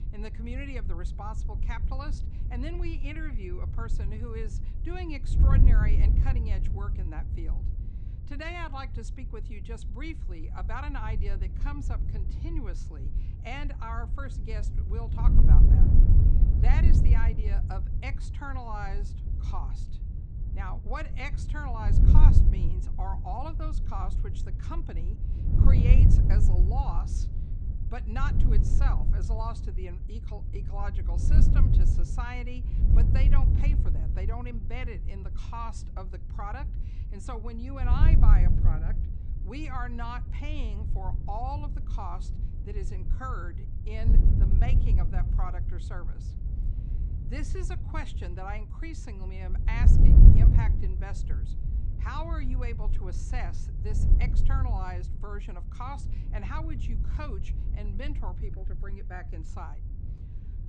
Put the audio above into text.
in the community of the responsible capitalist, and then we interview a person who is doing extraordinary and cutting edge work in that field. Today, I'd like to speak with you just briefly about an idea that comes up continuously, and our first guest will talk about that. That is the idea of externalized cost. Now, what externalized cost means are all of those costs which the company creates as a loss. But not to itself, as a loss to the eco- ecological system, to society, but they don't pay for that. They don't embed it in the cost of the product. And so when you and I buy a product, we are not paying for all of the cost that is incurred in the making of that product or service. This is a question that I increasingly am asking impact investors. How are you able to assess this externalized version of cost? And how would you coach and mentor people to bring it back inside?